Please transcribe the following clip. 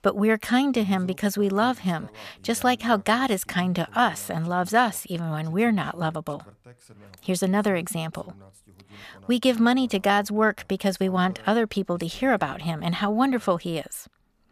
but we're kind to him because we love him, just like how God is kind to us and loves us even when we're not lovable. Here's another example: We give money to God's work because we want other people to hear about Him and how wonderful He is.